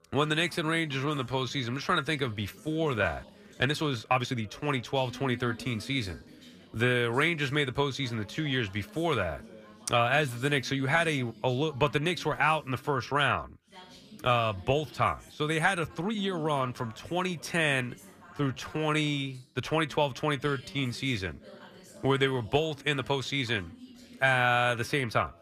when the Knicks and Rangers won the postseason. I'm just trying to think of before that, and this was obviously the 2012-2013 season. The Rangers made the postseason the two years before that, uh, as the Knicks. So you had a, a look, but the Knicks were out in the first round uh, both times. So they had a three-year run from 2010. Through twenty the 2012 2013 season, where they were both in the postseason at the same time.